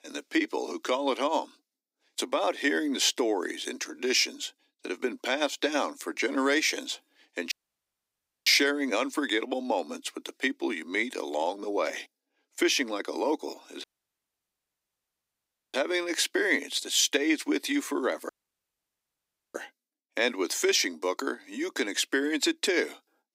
and the people who call it home. It's about hearing the stories and traditions that have been passed down for generations and sharing unforgettable moments with the people you meet along the way. Fishing like a local is having an experience that stays with you forever. And with Fishing Booker, you can experience it too,